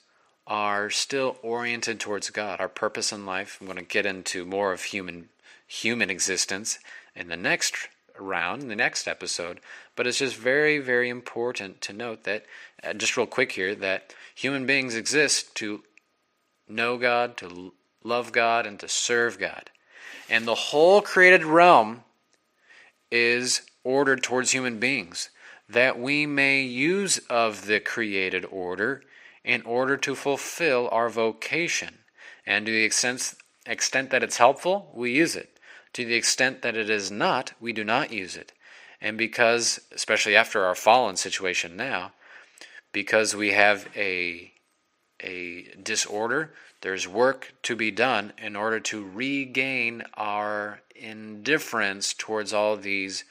are still oriented towards God. Our purpose in life, I'm going to get into more of human, human existence in the next. Round in the next episode, but it's just very, very important to note that, uh, just real quick here, that human beings exist to know God, to love God, and to serve God. And the whole created realm is ordered towards human beings that we may use of the created order in order to fulfill our vocation. And to the extent, extent that it's helpful, we use it. To the extent that it is not, we do not use it. And because, especially after our fallen situation now, because we have a, a disorder, there's work to be done in order to regain our indifference towards all of these